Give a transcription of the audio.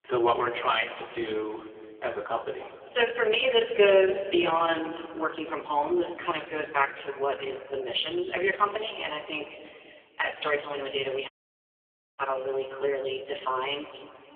to what we're trying to do? As a company? So for me, this goes beyond working from home. This kind of goes back to what is the mission of your company. And I think at Storytelling with Data, we have a really clearly defined